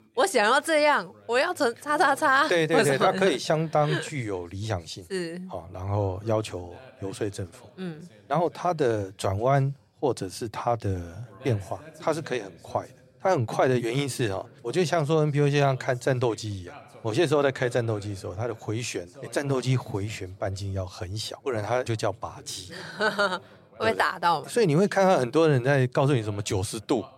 我想要这样，我要成叉,叉叉叉”，对对对，他可以相当具有理想性，是好，然后要求游说政府，嗯，然后他的转弯或者是他的变化，他是可以很快的。他很快的原因是哈，我就像说 NPO 就像看战斗机一样，某些时候在开战斗机的时候，它的回旋，哎，战斗机回旋半径要很小，不然他就叫靶机。对对会打到所以你会看到很多人在告诉你什么九十度，嗯